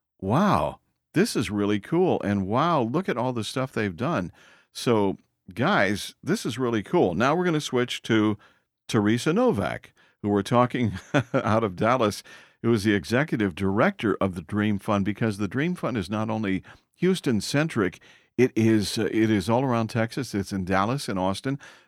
Wow, this is really cool. And wow, look at all the stuff they've done. So, guys, this is really cool. Now we're going to switch to Teresa Novak, who we're talking out of Dallas. Who is the executive director of the Dream Fund? Because the Dream Fund is not only Houston-centric; it is uh, it is all around Texas. It's in Dallas and Austin,